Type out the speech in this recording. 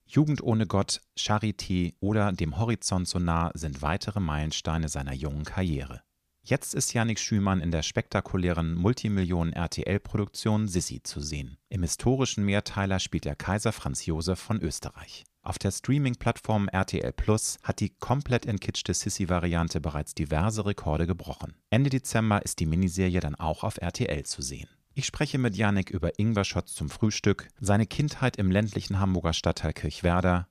Jugend ohne Gott, Charité oder Dem Horizont so nah sind weitere Meilensteine seiner jungen Karriere. Jetzt ist Yannick Schümann in der spektakulären Multimillionen-RTL-Produktion Sissi zu sehen. Im historischen Mehrteiler spielt er Kaiser Franz Josef von Österreich. Auf der Streaming-Plattform RTL Plus hat die komplett entkitschte Sissi-Variante bereits diverse Rekorde gebrochen. Ende Dezember ist die Miniserie dann auch auf RTL zu sehen. Ich spreche mit Yannick über ingwer zum Frühstück, seine Kindheit im ländlichen Hamburger Stadtteil Kirchwerder,